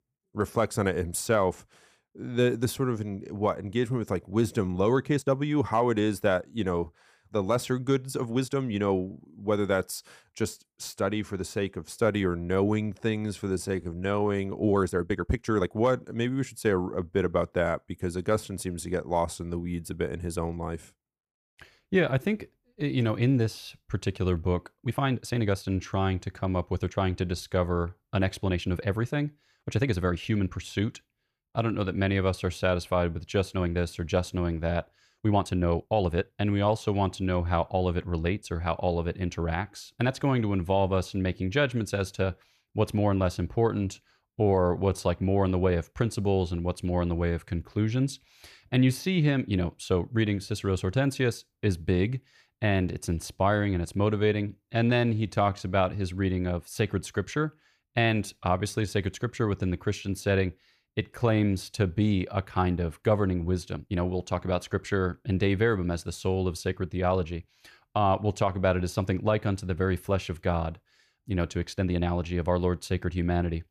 reflects on it himself The the sort of what engagement with like wisdom lowercase W how it is that you know the lesser goods of wisdom you know whether that's just study for the sake of study or knowing things for the sake of knowing or is there a bigger picture like what maybe we should say a a bit about that because Augustine seems to get lost in the weeds a bit in his own life yeah I think you know in this particular book we find Saint Augustine trying to come up with or trying to discover an explanation of everything which i think is a very human pursuit i don't know that many of us are satisfied with just knowing this or just knowing that we want to know all of it and we also want to know how all of it relates or how all of it interacts and that's going to involve us in making judgments as to what's more and less important or what's like more in the way of principles and what's more in the way of conclusions and you see him you know so reading cicero's hortensius is big and it's inspiring and it's motivating and then he talks about his reading of sacred scripture and obviously sacred scripture within the christian setting it claims to be a kind of governing wisdom you know we'll talk about scripture and de verbum as the soul of sacred theology uh, we'll talk about it as something like unto the very flesh of god you know to extend the analogy of our lord's sacred humanity